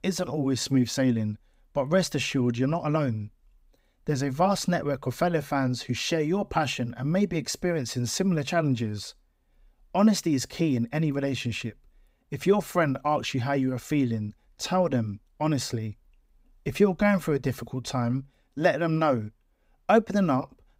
isn't always smooth sailing, but rest assured you're not alone. There's a vast network of fellow fans who share your passion and may be experiencing similar challenges. Honesty is key in any relationship. If your friend asks you how you are feeling, tell them honestly. If you're going through a difficult time, let them know. Open them up.